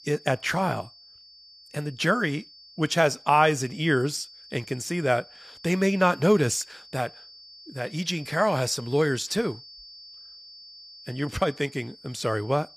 in at trial. And the jury, which has eyes and ears and can see that, they may not notice that that Egene Carroll has some lawyers too. And you're probably thinking, I'm sorry, what?